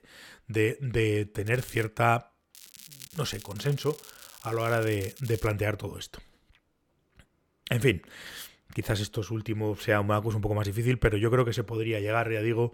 de, de tener cierta. No sé, consenso a la hora de, de plantear todo esto. En fin. Quizás estos últimos sea un un poco más difícil, pero yo creo que se podría llegar, ya digo,